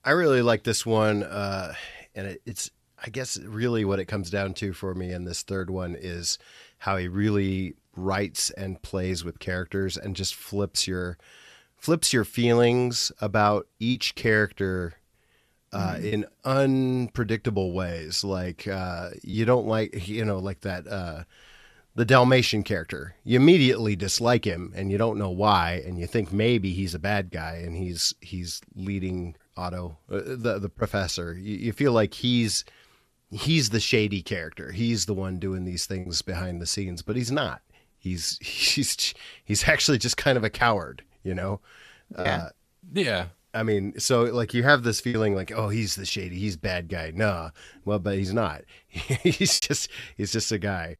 I really like this one, uh, and it, it's—I guess—really what it comes down to for me in this third one is how he really writes and plays with characters and just flips your flips your feelings about each character uh, mm-hmm. in unpredictable ways. Like uh, you don't like you know, like that uh, the Dalmatian character—you immediately dislike him, and you don't know why, and you think maybe he's a bad guy, and he's he's leading otto the the professor you, you feel like he's he's the shady character he's the one doing these things behind the scenes but he's not he's he's he's actually just kind of a coward you know yeah uh, yeah i mean so like you have this feeling like oh he's the shady he's bad guy no nah. well but he's not he's just he's just a guy